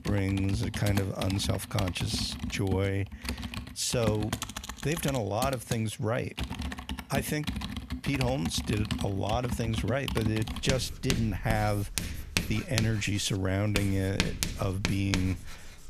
brings, a kind of unself-conscious joy. so they've done a lot of things right. i think pete holmes did a lot of things right, but it just didn't have the energy surrounding it. Of being